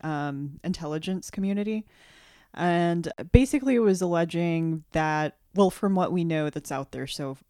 intelligence community. And basically it was alleging that, well, from what we know that's out there so